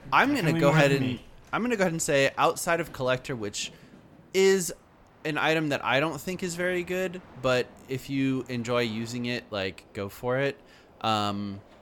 Uh, I'm How gonna go ahead and me? I'm gonna go ahead and say, outside of Collector, which is an item that I don't think is very good, but if you enjoy using it, like go for it. Um,